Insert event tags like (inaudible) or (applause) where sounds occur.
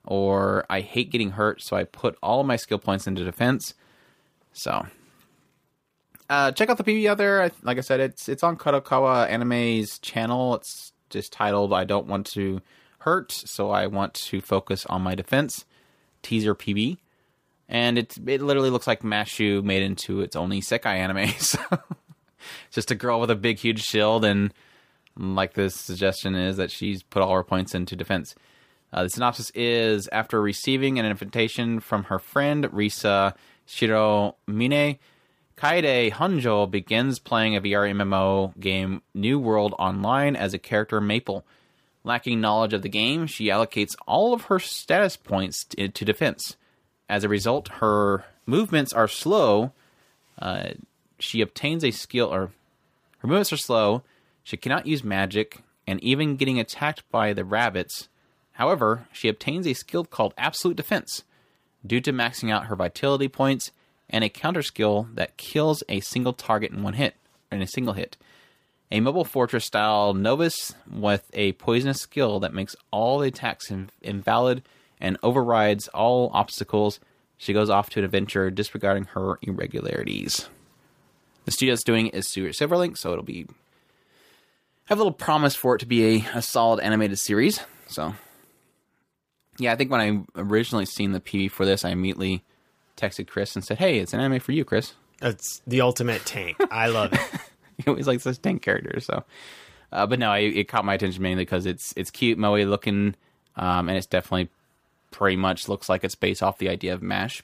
or, I hate getting hurt, so I put all of my skill points into defense. So, uh, check out the PB out there. I, like I said, it's it's on Kadokawa Anime's channel. It's just titled, I Don't Want to Hurt, so I Want to Focus on My Defense. Teaser PB. And it's, it literally looks like Mashu made into its only Sekai anime. So, (laughs) just a girl with a big, huge shield, and like this suggestion is that she's put all her points into defense. Uh, the synopsis is after receiving an invitation from her friend, Risa Shiromine, Kaide Hanjo begins playing a VR MMO game, New World Online, as a character Maple. Lacking knowledge of the game, she allocates all of her status points to, to defense. As a result, her movements are slow. Uh, she obtains a skill, or her movements are slow, she cannot use magic, and even getting attacked by the rabbits. However, she obtains a skill called Absolute Defense, due to maxing out her vitality points, and a counter skill that kills a single target in one hit. In a single hit, a mobile fortress-style Novus with a poisonous skill that makes all the attacks Im- invalid and overrides all obstacles. She goes off to an adventure, disregarding her irregularities. The studio's doing it is Sui link, so it'll be I have a little promise for it to be a, a solid animated series. So. Yeah, I think when I originally seen the PV for this, I immediately texted Chris and said, "Hey, it's an anime for you, Chris. It's the ultimate tank. I love it. He (laughs) like likes a tank character. So, uh, but no, it, it caught my attention mainly because it's it's cute, moe looking, um, and it's definitely pretty much looks like it's based off the idea of Mash